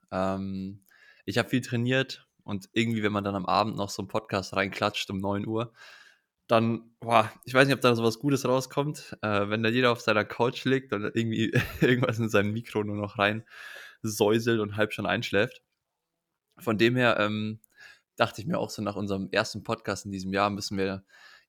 Ähm, ich habe viel trainiert und irgendwie, wenn man dann am Abend noch so einen Podcast reinklatscht um 9 Uhr, dann, boah, ich weiß nicht, ob da so was Gutes rauskommt. Äh, wenn da jeder auf seiner Couch liegt und irgendwie irgendwas in sein Mikro nur noch rein säuselt und halb schon einschläft. Von dem her ähm, dachte ich mir auch, so nach unserem ersten Podcast in diesem Jahr müssen wir